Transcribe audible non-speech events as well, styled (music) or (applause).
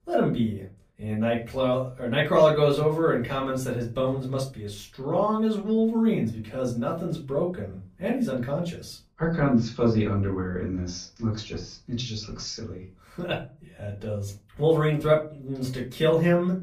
let him be and nightcrawler goes over and comments that his bones must be as strong as wolverines because nothing's broken and he's unconscious archon's fuzzy underwear in this looks just it just looks silly (laughs) Yeah, it does. Wolverine threatens to kill him,